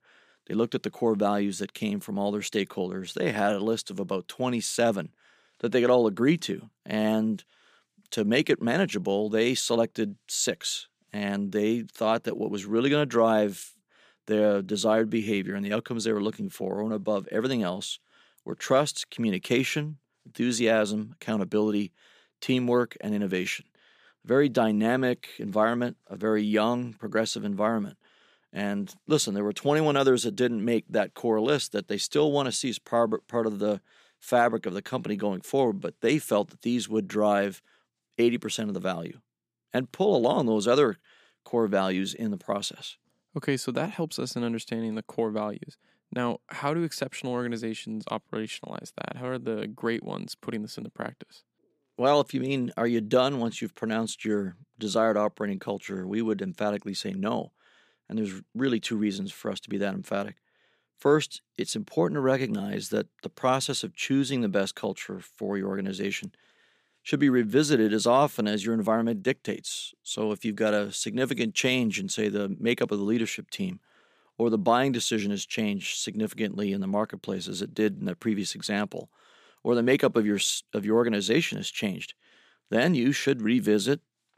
they looked at the core values that came from all their stakeholders they had a list of about 27 that they could all agree to and to make it manageable they selected six and they thought that what was really going to drive their desired behavior and the outcomes they were looking for and above everything else were trust communication enthusiasm accountability teamwork and innovation a very dynamic environment a very young progressive environment and listen, there were 21 others that didn't make that core list that they still want to see as part of the fabric of the company going forward, but they felt that these would drive 80% of the value and pull along those other core values in the process. Okay, so that helps us in understanding the core values. Now, how do exceptional organizations operationalize that? How are the great ones putting this into practice? Well, if you mean, are you done once you've pronounced your desired operating culture? We would emphatically say no and there's really two reasons for us to be that emphatic. First, it's important to recognize that the process of choosing the best culture for your organization should be revisited as often as your environment dictates. So if you've got a significant change in say the makeup of the leadership team or the buying decision has changed significantly in the marketplace as it did in the previous example or the makeup of your of your organization has changed, then you should revisit,